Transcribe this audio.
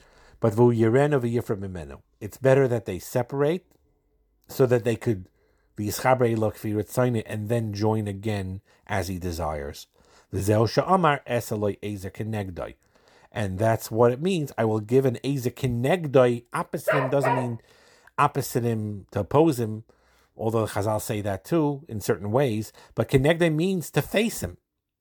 But Vu it's better that they separate so that they could be and then join again as he desires. The and that's what it means. I will give an aze kinegday. Opposite him doesn't mean opposite him to oppose him, although the chazal say that too in certain ways, but kinegday means to face him